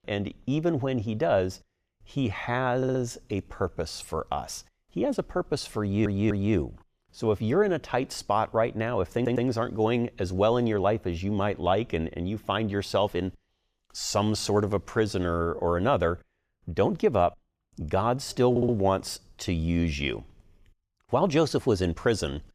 And even when He does, He has a purpose for us. He has a purpose for you. So if you're in a tight spot right now, if things aren't going as well in your life as you might like, and, and you find yourself in some sort of a prisoner or another, don't give up. God still wants to use you. While Joseph was in prison,